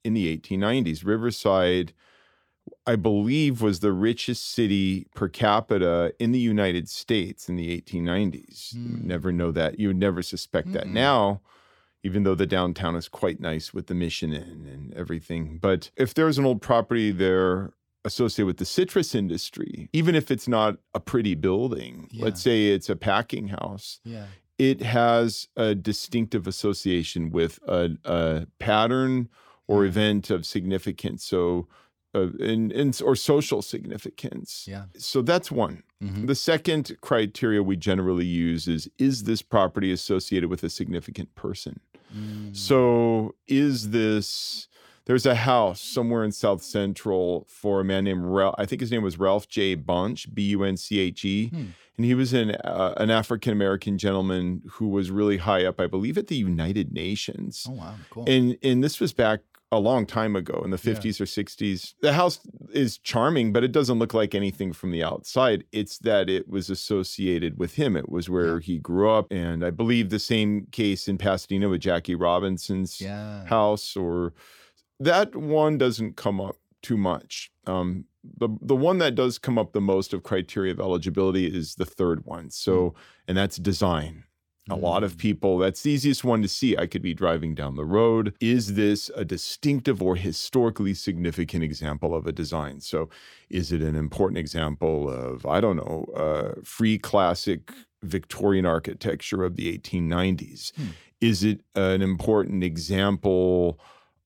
in the 1890s. Riverside, I believe, was the richest city per capita in the United States in the 1890s. Mm. You Never know that. You would never suspect mm-hmm. that now. Even though the downtown is quite nice with the Mission Inn and everything, but if there's an old property there associated with the citrus industry, even if it's not a pretty building, yeah. let's say it's a packing house. Yeah. It has a distinctive association with a, a pattern or yeah. event of significance so uh, and, and, or social significance. Yeah. So that's one. Mm-hmm. The second criteria we generally use is, is this property associated with a significant person? Mm. So is this... There's a house somewhere in South Central for a man named Ralph. I think his name was Ralph J. Bunch, B-U-N-C-H-E, hmm. and he was an, uh, an African American gentleman who was really high up. I believe at the United Nations. Oh wow! Cool. And and this was back a long time ago in the 50s yeah. or 60s. The house is charming, but it doesn't look like anything from the outside. It's that it was associated with him. It was where yeah. he grew up, and I believe the same case in Pasadena with Jackie Robinson's yeah. house or. That one doesn't come up too much. Um, the, the one that does come up the most of criteria of eligibility is the third one. So, mm-hmm. and that's design. A mm-hmm. lot of people, that's the easiest one to see. I could be driving down the road. Is this a distinctive or historically significant example of a design? So, is it an important example of, I don't know, uh, free classic Victorian architecture of the 1890s? Mm-hmm. Is it an important example?